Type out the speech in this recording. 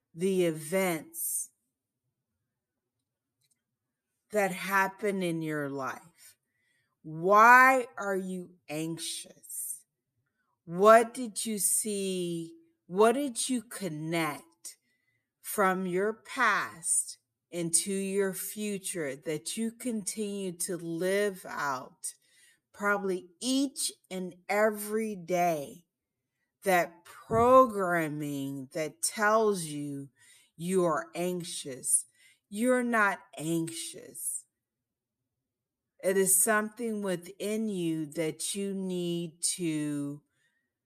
the events that happened in your life? Why are you anxious? What did you see? What did you connect from your past into your future that you continue to live out probably each and every day? That programming that tells you you are anxious. You're not anxious, it is something within you that you need to.